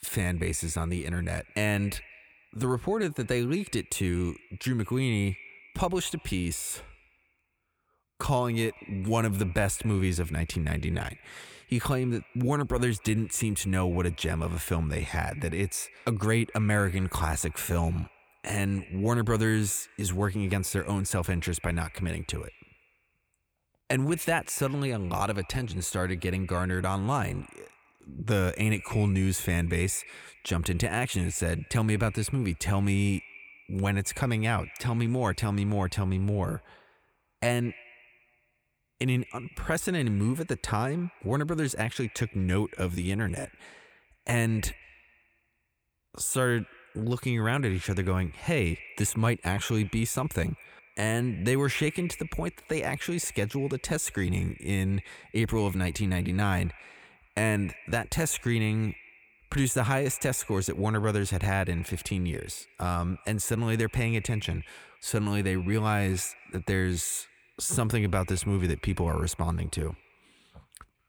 fan bases on the internet. And the reporter that they leaked it to drew mcguinney published a piece calling it one of the best movies of 1999 he claimed that warner brothers didn't seem to know what a gem of a film they had that it's a great american classic film and warner brothers is working against their own self-interest by not committing to it and with that suddenly a lot of attention started getting garnered online the Ain't It Cool News fan base jumped into action and said, Tell me about this movie. Tell me when it's coming out. Tell me more. Tell me more. Tell me more. And in an unprecedented move at the time, Warner Brothers actually took note of the internet and started looking around at each other, going, Hey, this might actually be something. And they were shaken to the point that they actually scheduled a test screening in April of 1999. And that test screening produced the highest test scores that Warner Brothers had had in 15 years. Um, and suddenly they're paying attention. Suddenly they realize that there's something about this movie that people are responding to.